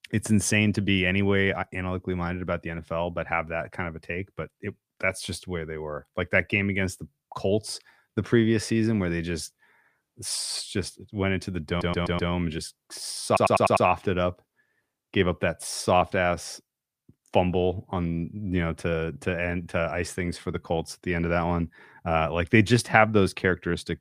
it's insane to be anyway analytically minded about the NFL but have that kind of a take, but it that's just the way they were. Like that game against the Colts the previous season where they just just went into the dome and just softed up, gave up that soft ass fumble on, you know, to to end to ice things for the Colts at the end of that one. Uh, like they just have those characteristic